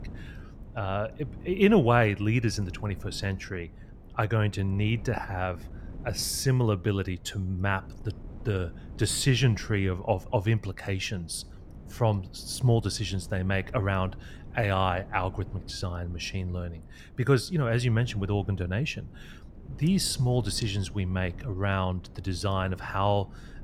Uh, in a way, leaders in the 21st century are going to need to have a similar ability to map the the decision tree of, of, of implications from small decisions they make around AI, algorithmic design, machine learning. Because you know, as you mentioned with organ donation, these small decisions we make around the design of how